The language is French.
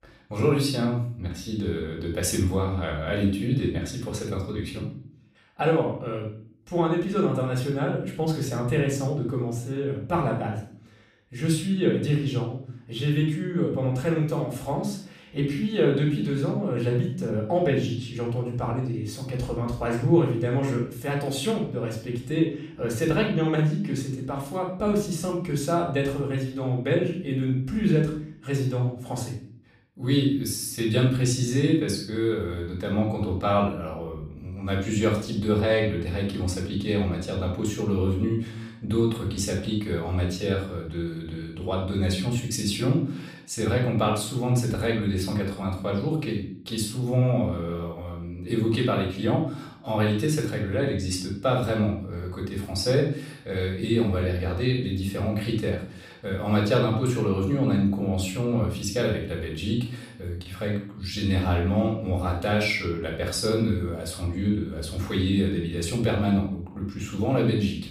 Bonjour Lucien. Merci de, de passer me voir à l'étude et merci pour cette introduction. Alors, euh, pour un épisode international, je pense que c'est intéressant de commencer par la base. Je suis euh, dirigeant, j'ai vécu euh, pendant très longtemps en France et puis euh, depuis deux ans, euh, j'habite euh, en Belgique. J'ai entendu parler des 183 jours, évidemment je fais attention de respecter euh, cette règle, mais on m'a dit que c'était parfois pas aussi simple que ça d'être résident belge et de ne plus être résident français. Oui, c'est bien de préciser parce que euh, notamment quand on parle, alors on a plusieurs types de règles, des règles qui vont s'appliquer en matière d'impôt sur le revenu, d'autres qui s'appliquent en matière de, de droits de donation, succession. C'est vrai qu'on parle souvent de cette règle des 183 jours qui est, qui est souvent euh, évoquée par les clients. En réalité, cette règle-là, elle n'existe pas vraiment euh, côté français, euh, et on va aller regarder les différents critères. Euh, en matière d'impôt sur le revenu, on a une convention fiscale avec la Belgique euh, qui ferait que généralement, on rattache la personne à son lieu, de, à son foyer d'habitation permanent, donc le plus souvent la Belgique.